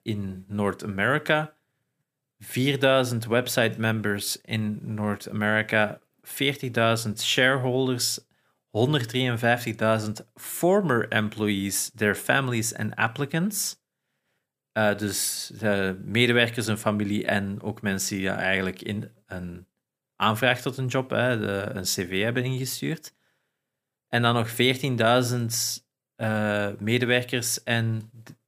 in Noord-Amerika. 4000 website-members in Noord-Amerika, 40.000 shareholders, 153.000 former employees, their families and applicants. Uh, dus de medewerkers, een familie en ook mensen die ja, eigenlijk in een aanvraag tot een job hebben, een cv hebben ingestuurd. En dan nog 14.000 uh, medewerkers en